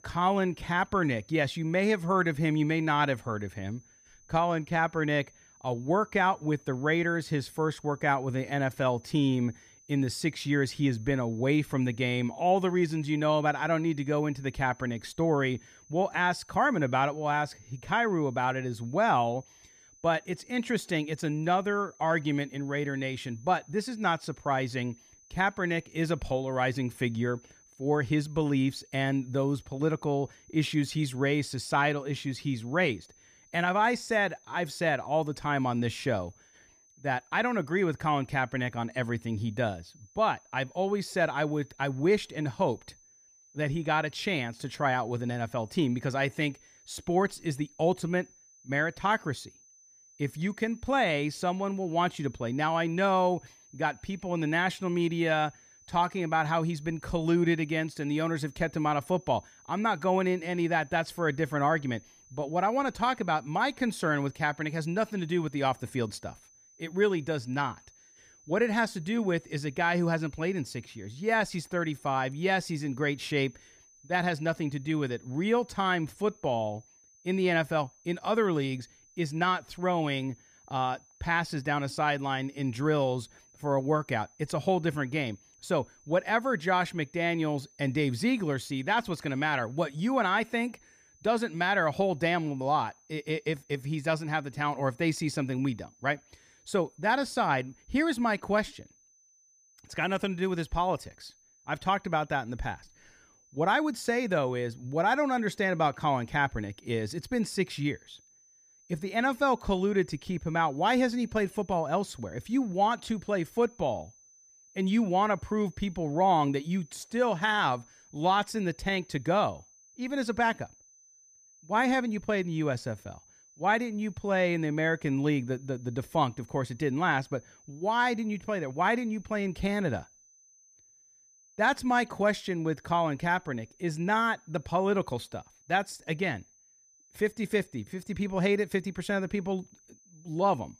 colin kaepernick yes you may have heard of him you may not have heard of him Colin Kaepernick a workout with the Raiders his first workout with the NFL team in the six years he has been away from the game all the reasons you know about it, I don't need to go into the Kaepernick story we'll ask Carmen about it we'll ask Hikairu about it as well but it's interesting it's another argument in Raider Nation but this is not surprising Kaepernick is a polarizing figure for his beliefs and those political issues he's raised societal issues he's raised. And have I said I've said all the time on this show that I don't agree with Colin Kaepernick on everything he does? But I've always said I would, I wished, and hoped that he got a chance to try out with an NFL team because I think sports is the ultimate meritocracy. If you can play, someone will want you to play. Now I know you've got people in the national media. Talking about how he's been colluded against and the owners have kept him out of football. I'm not going in any of that. That's for a different argument. But what I want to talk about, my concern with Kaepernick has nothing to do with the off the field stuff. It really does not. What it has to do with is a guy who hasn't played in six years. Yes, he's 35. Yes, he's in great shape. That has nothing to do with it. Real time football in the NFL, in other leagues, is not throwing. Uh, passes down a sideline in drills for a workout. It's a whole different game. So, whatever Josh McDaniels and Dave Ziegler see, that's what's going to matter. What you and I think doesn't matter a whole damn lot if, if he doesn't have the talent or if they see something we don't, right? So, that aside, here is my question. It's got nothing to do with his politics. I've talked about that in the past. What I would say though is what I don't understand about Colin Kaepernick is it's been six years. If the NFL colluded to keep him out, why hasn't he played football elsewhere? If you want to play football and you want to prove people wrong that you still have lots in the tank to go, even as a backup. Why haven't you played in the USFL? Why didn't you play in the American League, the, the the defunct, of course it didn't last, but why didn't you play there? Why didn't you play in Canada? That's my question with Colin Kaepernick is not the political stuff. That's again 50 50. 50 people hate it. 50% of the people love him